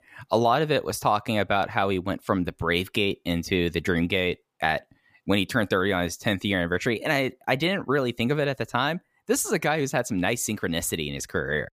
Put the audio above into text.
a lot of it was talking about how he went from the brave gate into the dream gate at when he turned 30 on his 10th year in and I, I didn't really think of it at the time this is a guy who's had some nice synchronicity in his career